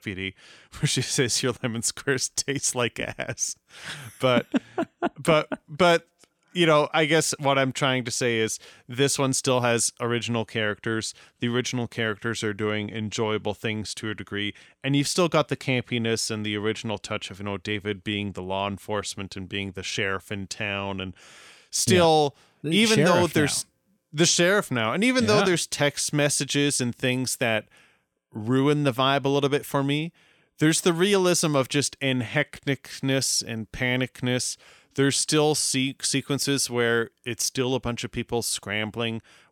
where she says your lemon squares taste like ass but but but, but- you know, I guess what I'm trying to say is this one still has original characters. The original characters are doing enjoyable things to a degree, and you've still got the campiness and the original touch of you know David being the law enforcement and being the sheriff in town, and still, yeah. even though there's now. the sheriff now, and even yeah. though there's text messages and things that ruin the vibe a little bit for me, there's the realism of just in hecticness and panicness. There's still sequences where it's still a bunch of people scrambling